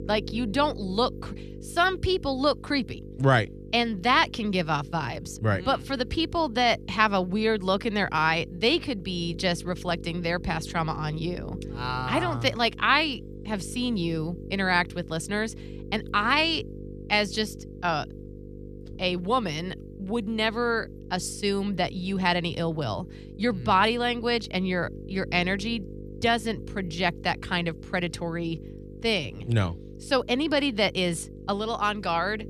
Like, you don't look, some people look creepy. Right and that can give off vibes right mm. but for the people that have a weird look in their eye they could be just reflecting their past trauma on you uh. i don't think like i have seen you interact with listeners and i as just a, a woman would never assume that you had any ill will your mm. body language and your your energy doesn't project that kind of predatory thing no so anybody that is a little on guard